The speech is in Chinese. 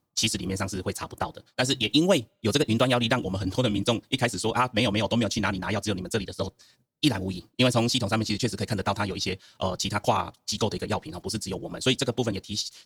其实里面上是会查不到的。但是也因为有这个云端药力，让我们很多的民众一开始说啊，没有没有都没有去哪里拿药，只有你们这里的时候。一览无遗，因为从系统上面其实确实可以看得到，它有一些呃其他跨机构的一个药品哈，不是只有我们，所以这个部分也提